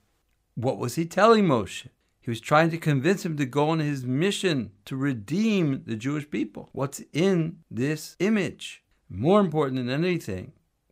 What was he telling Moshe? He' was trying to convince him to go on his mission to redeem the Jewish people. What's in this image? More important than anything,